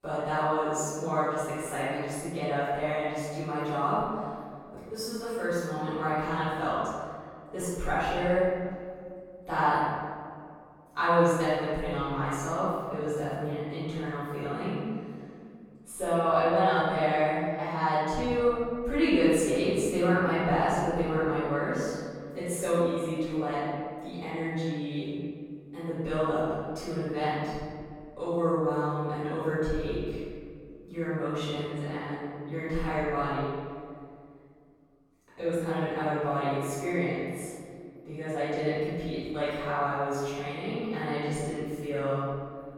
but that was more of just excitement just to get out there and just do my job. This was the first moment where I kind of felt this pressure that I was definitely putting on myself. It was definitely an internal feeling. So I went out there. I had two pretty good skates. They weren't my best, but they weren't my worst. It's so easy to let the energy and the buildup to an event. Overwhelm and overtake your emotions and your entire body. It was kind of an out of body experience because I didn't compete like how I was training and I just didn't feel